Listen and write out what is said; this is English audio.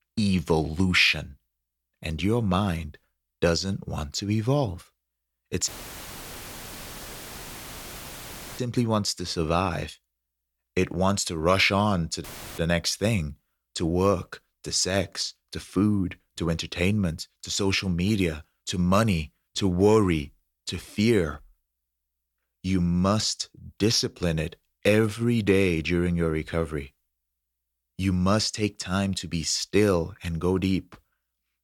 evolution, and your mind doesn't want to evolve. It simply wants to survive. It wants to rush on to the next thing to work, to sex, to food, to entertainment, to social media, to money, to worry, to fear. You must discipline it every day during your recovery. You must take time to be still and go deep.